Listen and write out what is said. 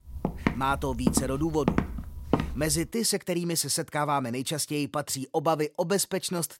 Má to více do důvodů. Mezi ty, se kterými se setkáváme nejčastěji, patří obavy o bezpečnost